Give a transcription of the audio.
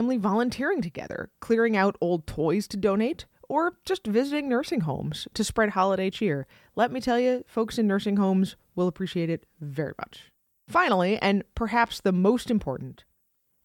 volunteering together, clearing out old toys to donate, or just visiting nursing homes to spread holiday cheer. Let me tell you, folks in nursing homes will appreciate it very much. Finally, and perhaps the most important,